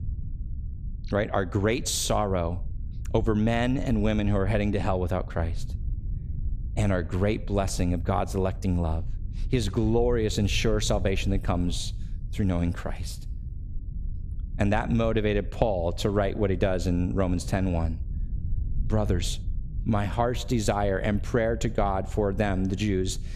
right? Our great sorrow over men and women who are heading to hell without Christ, and our great blessing of God's electing love, his glorious and sure salvation that comes through knowing Christ. And that motivated Paul to write what he does in Romans 10:1. Brothers, my heart's desire and prayer to God for them, the Jews,